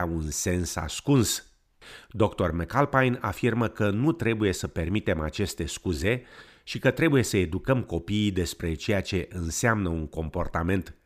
un sens ascuns. Dr. McAlpine afirmă că nu trebuie să permitem aceste scuze și că trebuie să educăm copiii despre ceea ce înseamnă un comportament